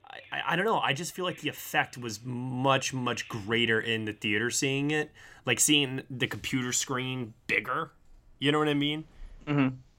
I, I don't know. I just feel like the effect was much, much greater in the theater seeing it. Like seeing the computer screen bigger. You know what I mean? Mm-hmm.